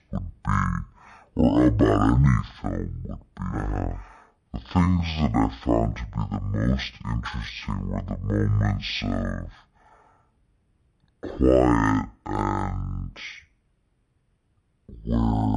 would be or about any film would be uh-huh. the things that i found to be the most interesting were the moments of Quiet and where